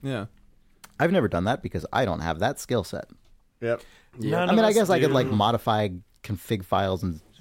yeah i've never done that because i don't have that skill set yep yeah. i mean i guess do. i could like modify config files and f-